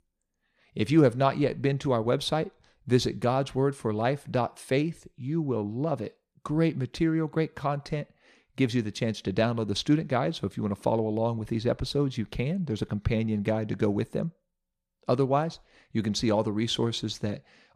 If you have not yet been to our website, visit godswordforlife.faith. You will love it. Great material, great content. Gives you the chance to download the student guide. So if you want to follow along with these episodes, you can. There's a companion guide to go with them. Otherwise, you can see all the resources that